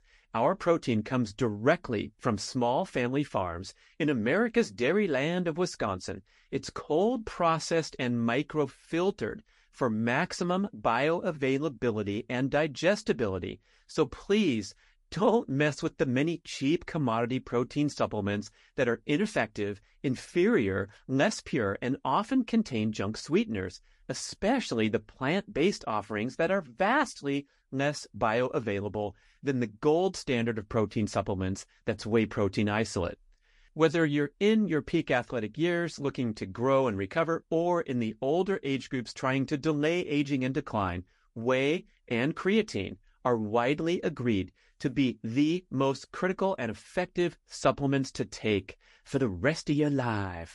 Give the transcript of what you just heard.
our protein comes directly from small family farms in America's dairy land of Wisconsin. It's cold processed and microfiltered for maximum bioavailability and digestibility. So please don't mess with the many cheap commodity protein supplements that are ineffective, inferior, less pure and often contain junk sweeteners. Especially the plant based offerings that are vastly less bioavailable than the gold standard of protein supplements that's whey protein isolate. Whether you're in your peak athletic years looking to grow and recover or in the older age groups trying to delay aging and decline, whey and creatine. Are widely agreed to be the most critical and effective supplements to take for the rest of your life.